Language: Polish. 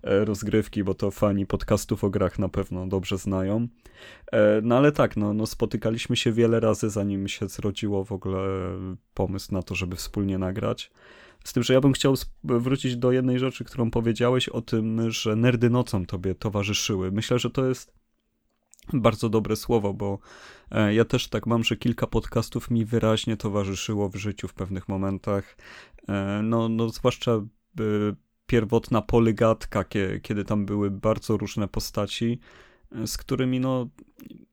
rozgrywki, bo to fani podcastów o grach na pewno dobrze znają. No ale tak, no, no, spotykaliśmy się wiele razy, zanim się zrodziło w ogóle pomysł na to, żeby wspólnie nagrać z tym, że ja bym chciał wrócić do jednej rzeczy, którą powiedziałeś o tym, że nerdy nocą Tobie towarzyszyły. Myślę, że to jest bardzo dobre słowo, bo ja też tak mam, że kilka podcastów mi wyraźnie towarzyszyło w życiu w pewnych momentach. No, no zwłaszcza pierwotna poligatka, kiedy tam były bardzo różne postaci, z którymi, no.